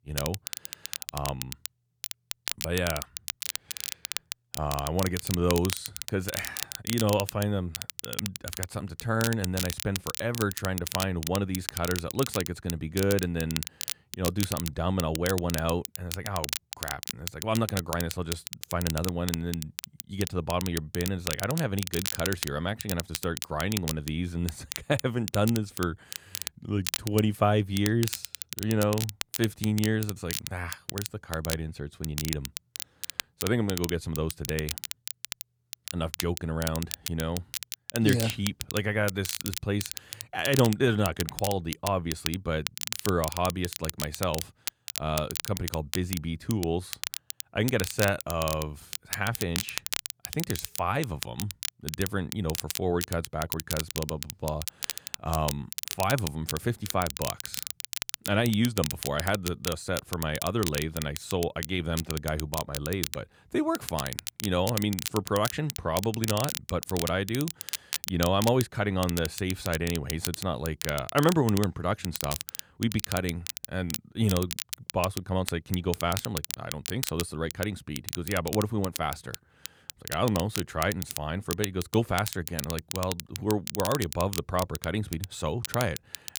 you know? Um, but yeah, uh, I want to get some of those cause you know, I'll find them. Um, I've got something to turn and then I spend forever trying to find one of these cutters that looks like it's going to be good. And then, you know, I'll do something dumb and I'll wear one out and it's like, Oh crap. And it's like, well, I'm not going to grind this. I'll just find another one. And then you get to the bottom of your bin, and it's like I don't have any good cutters here. I'm actually gonna have to start grinding one of these, and it's like I haven't done this for like 25 years, you know, 15 years. It's like, nah, where's the carbide inserts when you need them? So I think I'm gonna go get some of those today. Enough joking around, you know, and they're yeah. cheap. Like I got this this place. I don't. They're not good quality, obviously, but for a hobbyist like myself, uh, a company called Busy Bee Tools, I can get a set of half inch. I think there's five of them, the different, you know, for forward cuts, backward cuts, blah, blah, blah, blah. Um, five of them for 55 bucks. And I used them before I had the, the set for my other lathe. And I sold, I gave them to the guy who bought my lathe, but they work fine. You know, I mean, for production, probably not, but for what I do, you know, I'm always cutting on the safe side anyway, so It's not like, uh, I remember when we were in production stuff, we'd be cutting and, you know, boss would come out and say, can you go faster? I'm like, I don't think so. This is the right cutting speed. He goes, yeah, but what if we went faster? Like I don't know, so we try it and it's fine for a bit. He goes, go faster again. I'm like, well, we're we're already above the proper cutting speed, so try it,